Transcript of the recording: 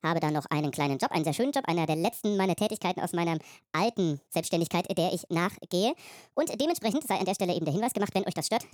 habe da noch einen kleinen Job, einen sehr schönen Job, einer der letzten meiner Tätigkeiten aus meiner alten Selbstständigkeit, der ich nachgehe. Und dementsprechend sei an der Stelle eben der Hinweis gemacht, wenn euch das stört,